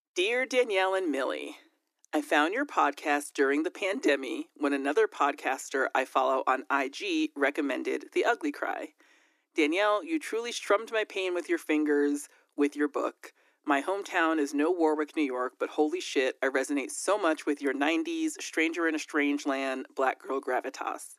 Dear Danielle and Millie, I found your podcast during the pandemic when another podcaster I follow on IG recommended The Ugly Cry. Danielle, you truly strummed my pain with your fingers with your book. My hometown is no Warwick, New York, but holy shit, I resonate so much with your 90s Stranger in a Strange Land Black Girl Gravitas.